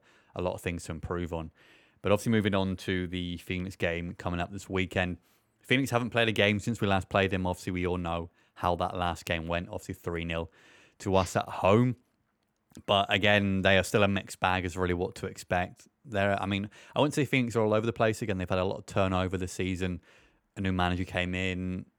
a lot of things to improve on. But obviously moving on to the Phoenix game coming up this weekend. Phoenix haven't played a game since we last played them. Obviously, we all know how that last game went, obviously 3-0 to us at home but again they are still a mixed bag is really what to expect there i mean i wouldn't say phoenix are all over the place again they've had a lot of turnover this season a new manager came in